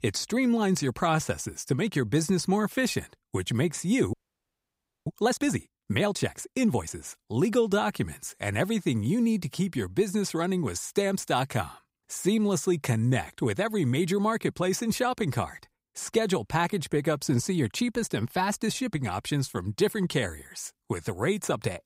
It streamlines your processes to make your business more efficient, which makes you less busy. Mail checks, invoices, legal documents, and everything you need to keep your business running with Stamps.com. Seamlessly connect with every major marketplace and shopping cart. Schedule package pickups and see your cheapest and fastest shipping options from different carriers, with rates up to